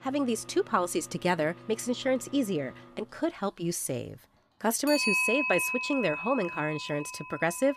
Having these two policies together makes insurance easier and could help you save. Customers who save by switching their home and car insurance to progressive